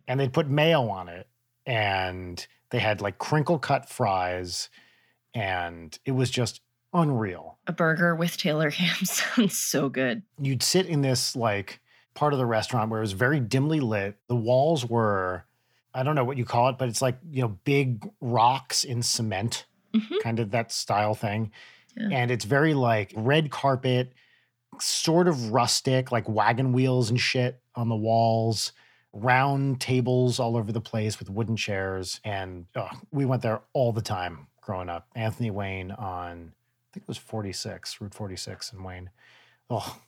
And they put mayo on it and they had like crinkle cut fries. And it was just, Unreal. A burger with Taylor ham sounds so good. You'd sit in this like part of the restaurant where it was very dimly lit. The walls were, I don't know what you call it, but it's like you know big rocks in cement, mm-hmm. kind of that style thing. Yeah. And it's very like red carpet, sort of rustic, like wagon wheels and shit on the walls. Round tables all over the place with wooden chairs, and oh, we went there all the time growing up. Anthony Wayne on. I think it was 46, Route 46 and Wayne. Oh,